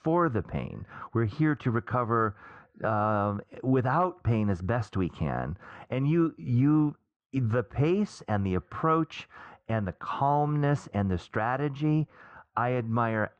for the pain. We're here to recover. Uh, without pain as best we can, and you, you, the pace and the approach and the calmness and the strategy, I admire